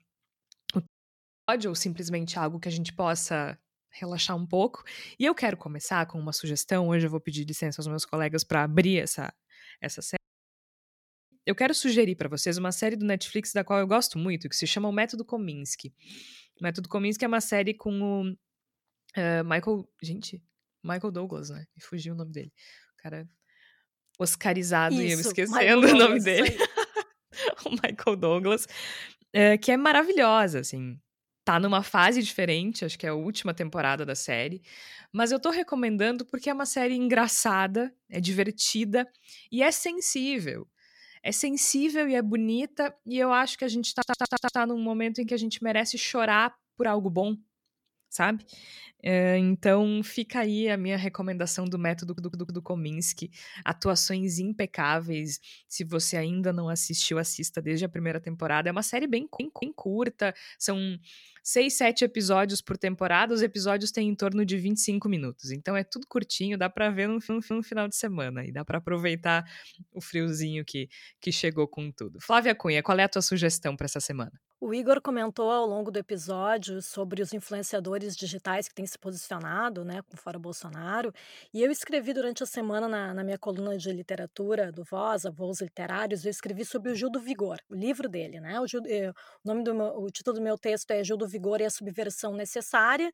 o episódio, ou simplesmente algo que a gente possa relaxar um pouco. E eu quero começar com uma sugestão. Hoje eu vou pedir licença aos meus colegas para abrir essa essa série, eu quero sugerir para vocês uma série do Netflix da qual eu gosto muito, que se chama O Método Kominski. O Método Kominski é uma série com o uh, Michael... Gente, Michael Douglas, né? Fugiu o nome dele. O cara oscarizado isso, e eu esquecendo Michael o nome dele. o Michael Douglas. Uh, que é maravilhosa, assim tá numa fase diferente, acho que é a última temporada da série, mas eu estou recomendando porque é uma série engraçada, é divertida e é sensível, é sensível e é bonita e eu acho que a gente está num momento em que a gente merece chorar por algo bom Sabe? Então fica aí a minha recomendação do Método Cominsky. Atuações impecáveis. Se você ainda não assistiu, assista desde a primeira temporada. É uma série bem curta, são seis, sete episódios por temporada. Os episódios têm em torno de 25 minutos. Então é tudo curtinho, dá pra ver no final de semana e dá para aproveitar o friozinho que, que chegou com tudo. Flávia Cunha, qual é a tua sugestão para essa semana? O Igor comentou ao longo do episódio sobre os influenciadores digitais que têm se posicionado, né, com o Fora Bolsonaro, e eu escrevi durante a semana na, na minha coluna de literatura do Voz, a Voz Literários, eu escrevi sobre o Gil do Vigor, o livro dele. né? O, Gildo, o, nome do meu, o título do meu texto é Gil do Vigor e a Subversão Necessária,